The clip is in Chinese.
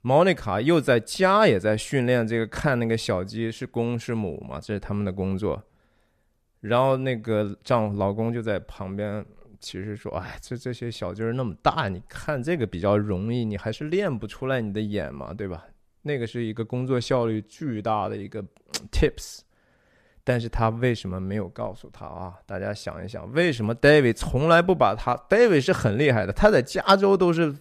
莫妮卡又在家也在训练这个，看那个小鸡是公是母嘛，这是他们的工作。然后那个丈夫老公就在旁边，其实说，哎，这这些小鸡儿那么大，你看这个比较容易，你还是练不出来你的眼嘛，对吧？那个是一个工作效率巨大的一个 tips，但是他为什么没有告诉他啊？大家想一想，为什么 David 从来不把他？David 是很厉害的，他在加州都是